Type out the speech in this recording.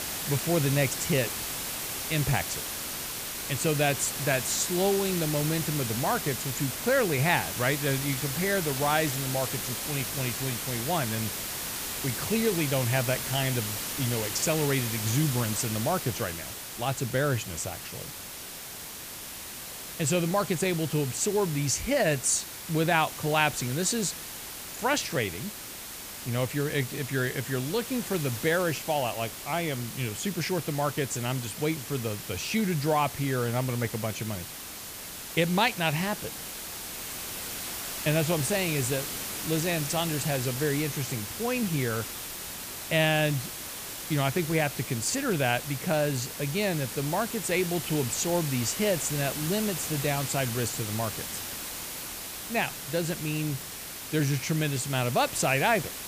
before the next hit impacts it. And so that's, that's slowing the momentum of the markets, which we've clearly had, right? You compare the rise in the markets in 2020, 2021, and we clearly don't have that kind of, you know, accelerated exuberance in the markets right now. Lots of bearishness, actually. And so the market's able to absorb these hits without collapsing and this is frustrating you know if you're if you're if you're looking for the bearish fallout like i am you know super short the markets and i'm just waiting for the the shoe to drop here and i'm going to make a bunch of money it might not happen and that's what i'm saying is that lizanne saunders has a very interesting point here and you know i think we have to consider that because again if the market's able to absorb these hits then that limits the downside risk to the markets now doesn't mean there's a tremendous amount of upside either